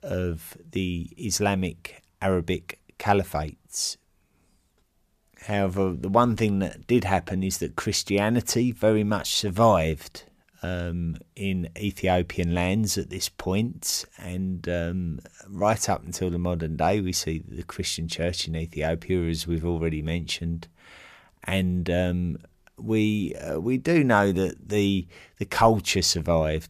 of the Islamic Arabic Caliphates. However, the one thing that did happen is that Christianity very much survived. Um, in Ethiopian lands at this point, and um, right up until the modern day, we see the Christian Church in Ethiopia, as we've already mentioned, and um, we uh, we do know that the the culture